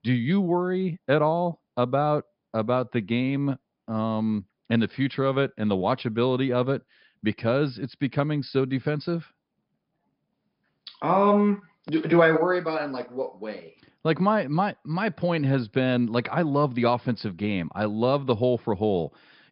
Do you worry at all about about the game um, and the future of it and the watchability of it because it's becoming so defensive? Um, do, do I worry about it in like what way? Like my my my point has been like I love the offensive game. I love the hole for hole.